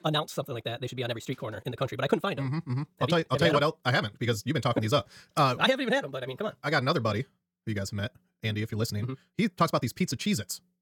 announce something like that, they should be on every street corner in the country, but I couldn't find them. Mm hmm. Mm hmm. I'll, you, tell you, I'll tell you, you what them? else I haven't because you've been talking these up. Uh, I haven't even had them, but I mean, come on. I got another buddy who you guys have met, Andy, if you're listening. Mm-hmm. He talks about these pizza Cheez